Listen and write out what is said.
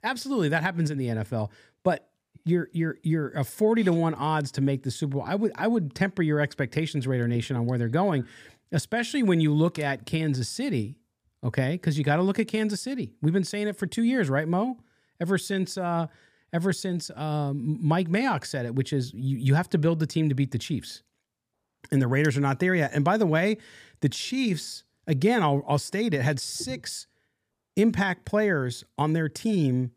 Absolutely, that happens in the NFL. But you're you're you're a forty to one odds to make the Super Bowl. I would I would temper your expectations, Raider Nation, on where they're going, especially when you look at Kansas City. Okay, because you got to look at Kansas City. We've been saying it for two years, right, Mo? Ever since uh, ever since uh, Mike Mayock said it, which is you, you have to build the team to beat the Chiefs. And the Raiders are not there yet. And by the way, the Chiefs again—I'll I'll state it—had six impact players on their team